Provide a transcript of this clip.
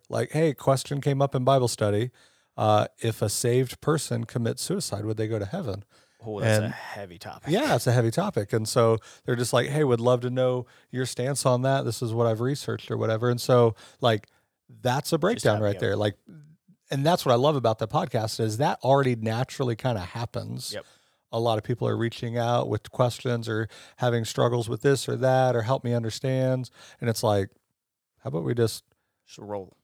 Like hey question came up in Bible study. Uh if a saved person commits suicide, would they go to heaven? Oh, that's and, a heavy topic. Yeah, it's a heavy topic. And so they're just like, hey, would love to know your stance on that. This is what I've researched or whatever. And so, like, that's a breakdown right there. Like, and that's what I love about the podcast is that already naturally kind of happens. Yep. A lot of people are reaching out with questions or having struggles with this or that or help me understand. And it's like, how about we just just roll,